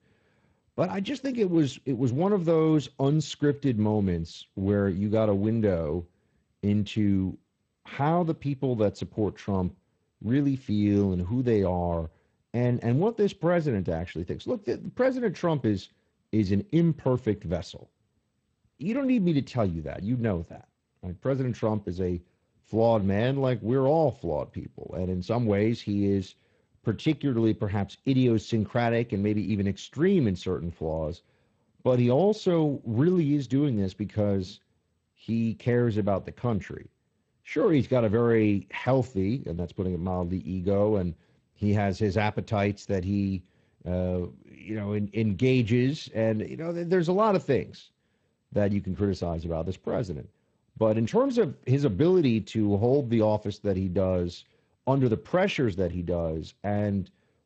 but I just think it was it was one of those unscripted moments where you got a window into how the people that support Trump really feel and who they are, and and what this president actually thinks. Look, the, the President Trump is is an imperfect vessel. You don't need me to tell you that. You know that. Right? President Trump is a flawed man, like we're all flawed people, and in some ways he is particularly perhaps idiosyncratic and maybe even extreme in certain flaws. But he also really is doing this because he cares about the country. Sure, he's got a very healthy, and that's putting it mildly ego and he has his appetites that he, uh, you know, in, engages. and you know, there's a lot of things that you can criticize about this president. But in terms of his ability to hold the office that he does, under the pressures that he does and